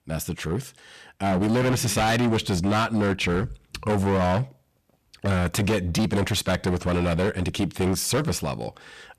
That's the truth. Uh, we live in a society which does not nurture overall. Uh, to get deep and introspective with one another and to keep things surface level